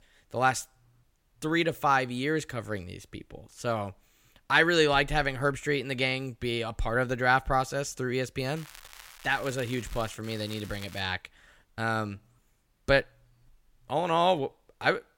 the last three to five years covering these people. So. I really liked having Herb Street in the gang be a part of the draft process through ESPN. That was a huge plus for me. They need to bring it back. Um, but all in all, I,